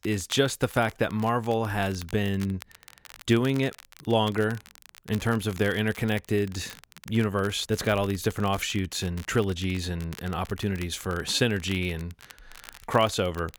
is just the fact that marvel has been doing it longer in terms of their interconnected universe that's got all these different offshoots and trilogies and, and opportunities for synergy and crossover